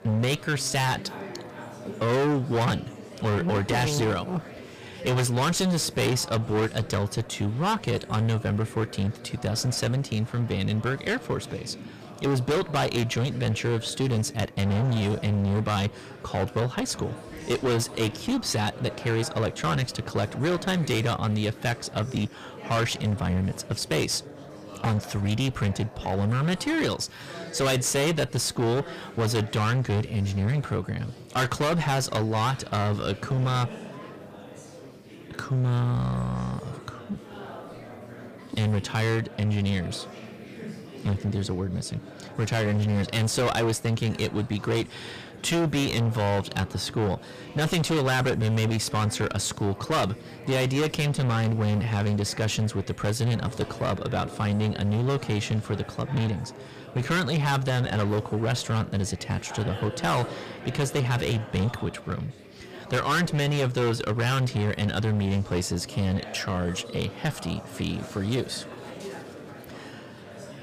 Makersat 01 or, or mm-hmm. Dash Zero. It was launched into space aboard a Delta II rocket on November 14th, 2017, from Vandenberg Air Force Base. It was built by a joint venture of students at NNU and nearby Caldwell High School. It was a CubeSat that carries electronics to collect real-time data on the effects of the harsh environments of space on 3D printed polymer materials. So I'd say that the school was a darn good engineering program. Our club has a lot of Akuma Akuma, Akuma and retired engineers. I think there's a word missing. Retired engineers. And so I was thinking it would be great. To be involved at the school. Nothing too elaborate, but maybe sponsor a school club. The idea came to mind when having discussions with the president of the club about finding a new location for the club meetings. We currently have them at a local restaurant that is attached to the hotel because they have a banquet room. There aren't many of those around here, and other meeting places can charge a hefty fee for use.